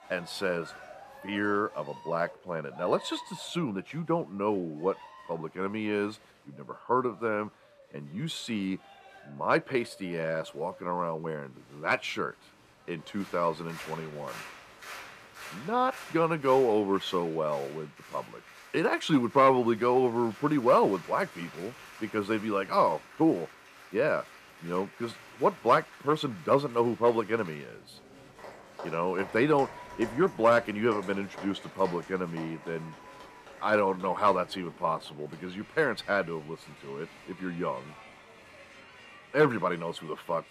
and says Fear of a Black Planet. Now, let's just assume that you don't know what Public Enemy is, you've never heard of them, and you see my pasty ass walking around wearing that shirt in 2021 not going to go over so well with the public. It actually would probably go over pretty well with black people because they'd be like, "Oh, cool. Yeah, you know, cuz what black person doesn't know who Public Enemy is? You know, if they don't if you're black and you haven't been introduced to Public Enemy then I don't know how that's even possible because your parents had to have listened to it. If you're young, everybody knows who the fuck